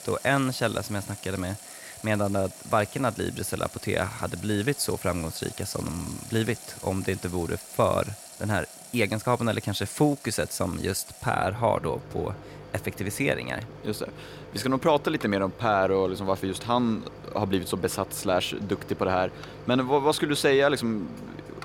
och en källa som jag snackade med menade att varken Adlibris att eller Apotea hade blivit så framgångsrika som de blivit om det inte vore för den här egenskapen eller kanske fokuset som just Per har då på effektiviseringar. Just det. Vi ska nog prata lite mer om Per och liksom varför just han har blivit så besatt, duktig på det här. Men vad, vad skulle du säga, liksom,